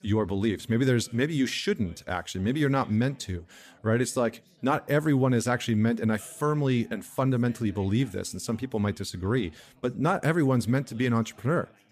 Your beliefs. Maybe there's. Maybe you shouldn't. Actually, maybe you're not meant to, right? It's like not everyone is actually meant. And I firmly and fundamentally believe this. And some people might disagree, but not everyone's meant to be an entrepreneur,